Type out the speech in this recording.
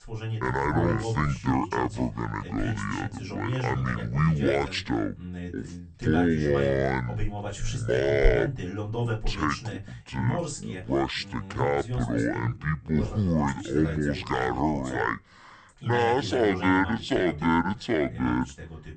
And I right. don't think they're ever gonna go the other way. I mean, we watched a, a full-on mob take to rush the Capitol, and people who were almost got hurt were like, nah, it's all good. It's all good, it's all good.